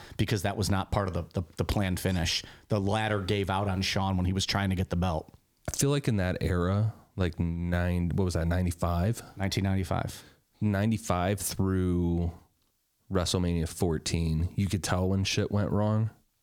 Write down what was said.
because that was not part of the the, the planned finish the ladder gave out on sean when he was trying to get the belt I feel like in that era, like nine what was that, 95? 1995. ninety-five? Nineteen ninety five. Ninety five through WrestleMania fourteen, you could tell when shit went wrong